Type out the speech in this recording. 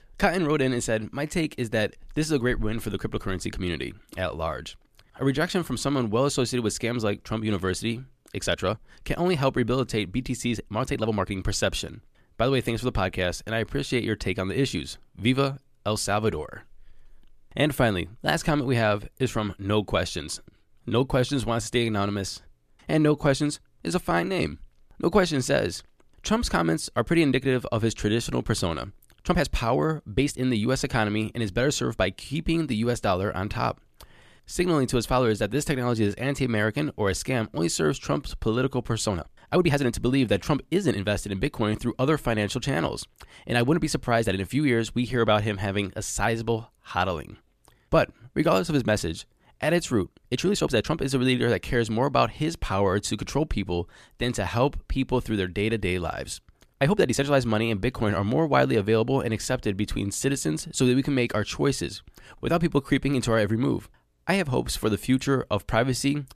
Cotton wrote in and said, "My take is that this is a great win for the cryptocurrency community at large. A rejection from someone well associated with scams like Trump University, etc., can only help rehabilitate BTC's multi-level marketing perception." By the way, thanks for the podcast, and I appreciate your take on the issues. Viva El Salvador! And finally, last comment we have is from No Questions. No Questions wants to stay anonymous. And No Questions is a fine name. No Questions says Trump's comments are pretty indicative of his traditional persona. Trump has power based in the US economy and is better served by keeping the US dollar on top. Signaling to his followers that this technology is anti American or a scam only serves Trump's political persona. I would be hesitant to believe that Trump isn't invested in Bitcoin through other financial channels. And I wouldn't be surprised that in a few years we hear about him having a sizable hodling. But regardless of his message, at its root, it truly shows that Trump is a leader that cares more about his power to control people than to help people through their day to day lives. I hope that decentralized money and Bitcoin are more widely available and accepted between citizens so that we can make our choices without people creeping into our every move. I have hopes for the future of privacy